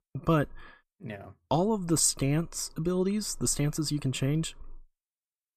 But yeah. all of the stance abilities, the stances you can change,